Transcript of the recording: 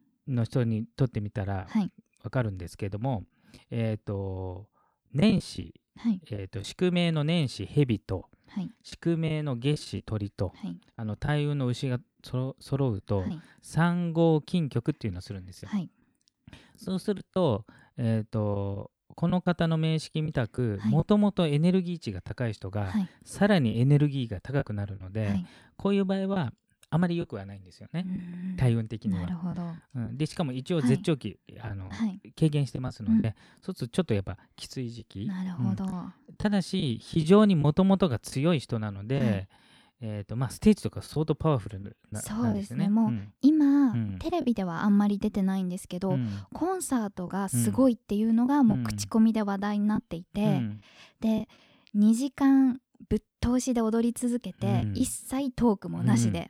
の人にとってみたら分かるんですけども、はいえー、と年始、はいえーと、宿命の年始、蛇と、はい、宿命の月子鳥と、大、は、運、い、の,の牛がそろ,そろうと、三、は、号、い、金曲っていうのをするんですよ。はい、そうすると,、えーとこの方の面識み見たくもともとエネルギー値が高い人がさら、はい、にエネルギーが高くなるので、はい、こういう場合はあまり良くはないんですよね、体運的には。なるほどうん、でしかも、一応絶頂期、はいあのはい、軽減してますので、うん、そうするとちょっとやっぱきつい時期、なるほどうん、ただし非常にもともとが強い人なので、はいえーとまあ、ステージとか相当パワフルな感じね,ね。もう、うん、今。テレビではあんまり出てないんですけど、うん、コンサートがすごいっていうのがもう口コミで話題になっていて、うんうん、で2時間ぶっ通しで踊り続けて、うん、一切トークもなしで